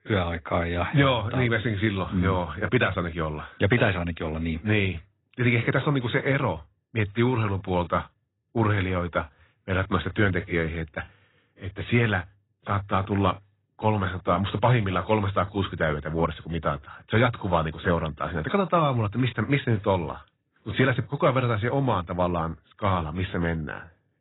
yöaikaan. Ja Joo, jataa... niin silloin. Mm. Joo Ja pitäisi ainakin olla. Ja pitäisi ainakin olla niin. Niin. Tietenkin ehkä tässä on niin kuin se ero. Miettii urheilupuolta, urheilijoita, verrattuna sitä työntekijöihin, että, että siellä saattaa tulla 300, musta pahimmillaan 360 yötä vuodessa, kun mitataan. Että se on jatkuvaa niin kuin seurantaa siinä, että katsotaan aamulla, että mistä, missä nyt ollaan. Mutta siellä se koko ajan verrataan siihen omaan tavallaan skaalaan, missä mennään.